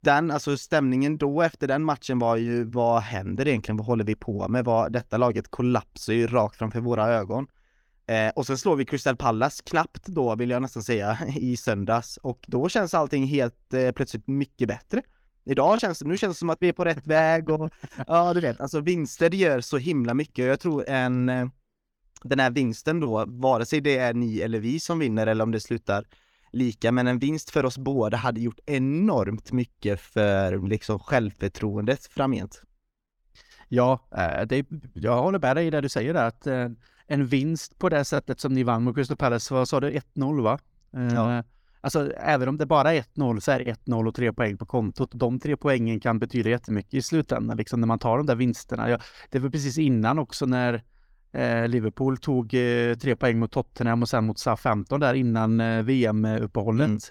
Den, alltså stämningen då efter den matchen var ju vad händer egentligen? Vad håller vi på med? Vad, detta laget kollapsar ju rakt framför våra ögon. Eh, och sen slår vi Crystal Palace knappt då, vill jag nästan säga, i söndags och då känns allting helt eh, plötsligt mycket bättre. Idag känns det, nu känns det som att vi är på rätt väg och ja, du vet, alltså vinster gör så himla mycket och jag tror en, den här vinsten då, vare sig det är ni eller vi som vinner eller om det slutar lika, men en vinst för oss båda hade gjort enormt mycket för liksom självförtroendet framgent. Ja, det är, jag håller med i det du säger där, att en vinst på det sättet som ni vann mot var vad sa du, 1-0 va? Ja. Alltså, även om det bara är 1-0 så är det 1-0 och tre poäng på kontot. De tre poängen kan betyda jättemycket i slutändan liksom när man tar de där vinsterna. Ja, det var precis innan också när eh, Liverpool tog tre eh, poäng mot Tottenham och sen mot SA-15 där innan eh, VM-uppehållet. Mm.